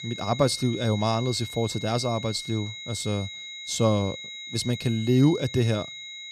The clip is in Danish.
mit arbejdsliv er jo meget anderledes i forhold til deres arbejdsliv, altså, så hvis man kan leve af det her,